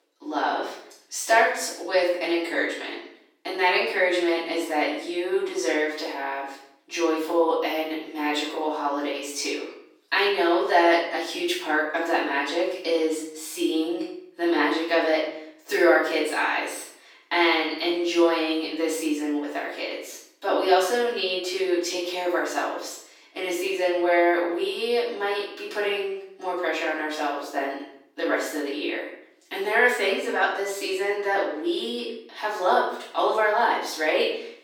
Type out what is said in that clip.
love starts with an encouragement. And that encouragement is that you deserve to have joyful and magical holidays too. I know that a huge part of that magic is seeing the magic of it. Through our kids' eyes and enjoying this season with our kids. But we also need to take care of ourselves in a season where we might be putting more pressure on ourselves than the rest of the year. And there are things about this season that we have loved all of our lives, right?